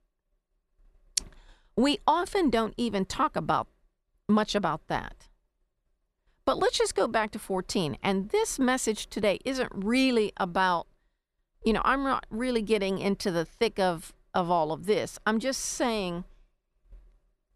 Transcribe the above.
we often don't even talk about much about that but let's just go back to fourteen. And this message today isn't really about, you know, I'm not really getting into the thick of, of all of this. I'm just saying